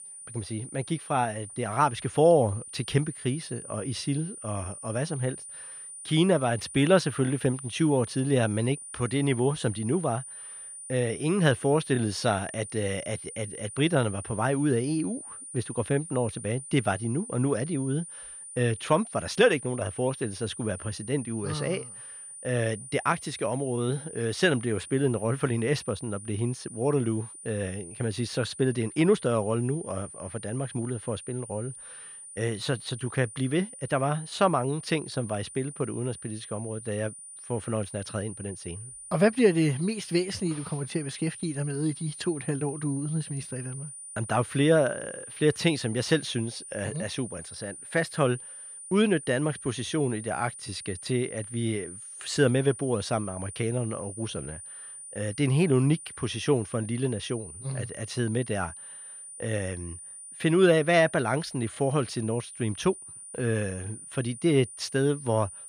man gik fra det arabiske forår til kæmpe krise og isil og, og hvad som helst. Kina var en spiller selvfølgelig 15-20 år tidligere, men ikke på det niveau, som de nu var. Øh, ingen havde forestillet sig, at, at, at, at britterne var på vej ud af EU, hvis du går 15 år tilbage. Det var de nu, og nu er de ude. Øh, Trump var der slet ikke nogen, der havde forestillet sig, at skulle være præsident i USA. Mm det arktiske område, selvom det jo spillede en rolle for Line Espersen der blev hendes Waterloo, kan man sige, så spillede det en endnu større rolle nu, og for Danmarks mulighed for at spille en rolle. Så du kan blive ved, at der var så mange ting, som var i spil på det udenrigspolitiske område, da jeg får fornøjelsen af at træde ind på den scene. Og hvad bliver det mest væsentlige, du kommer til at beskæftige dig med i de to og et halvt år, du er udenrigsminister i Danmark? Der er jo flere, flere ting, som jeg selv synes er, mm-hmm. er super interessant. Fasthold udnytte Danmarks position i det arktiske til at vi sidder med ved bordet sammen med amerikanerne og russerne. Det er en helt unik position for en lille nation mm-hmm. at, at sidde med der. Øh, find finde ud af, hvad er balancen i forhold til Nord Stream 2. Øh, fordi det er et sted hvor